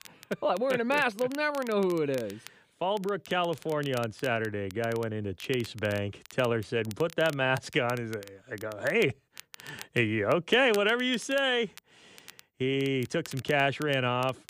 well, wearing a mask, they'll never know who it is fallbrook california on saturday a guy went into chase bank teller said put that mask on i like, go hey he, okay whatever you say he took some cash ran off